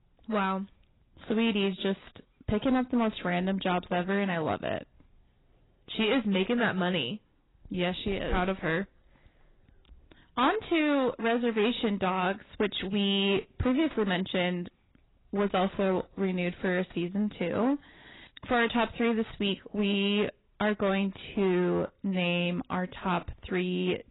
wow Saweetie's is just Picking up the most random jobs ever, and I love it. She is making that money. Yes, she is. Proud of her. On to reservation dogs, which we previously mentioned was also renewed for a season two. For our top three this week, we are going to name our top three